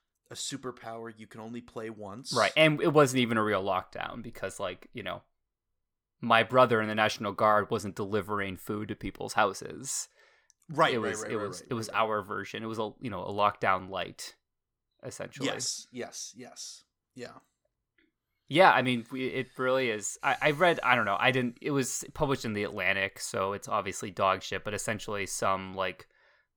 a superpower you can only play once right and it wasn't even a real lockdown because like you know my brother in the national guard wasn't delivering food to people's houses right it was right, right, it was right, right, right, it was right, our right. version it was a you know a lockdown light essentially yes yes yes yeah yeah, I mean, we, it really is. I, I read, I don't know, I didn't. It was published in the Atlantic, so it's obviously dog shit, But essentially, some like,